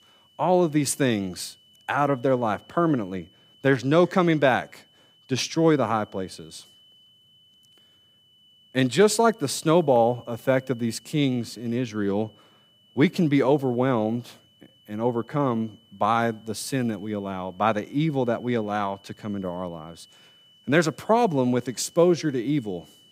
all of these things, out of their life permanently. There's no coming back. Destroy the high places. And just like the snowball effect of these kings in Israel, we can be overwhelmed and overcome by the sin that we allow, by the evil that we allow to come into our lives. And there's a problem with exposure to evil.